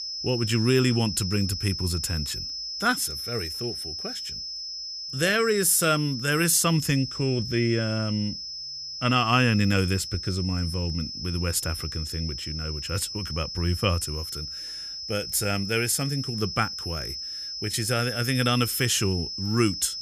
what would you really want to bring to people's attention that's a very thoughtful question there is um there is something called the um and I only know this because of my involvement with the West African thing, which you know, which I talk about probably far too often. But um, there is something called the back way, which is, I think, an unofficial route